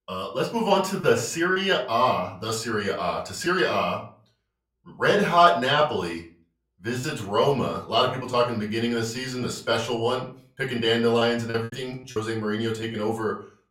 Uh, let's move on to the Syria A, the Syria A. To Syria A, red hot Napoli. Visits Roma. A lot of people talking the beginning of the season, the special one, picking dandelions and everything. Jose Mourinho taking over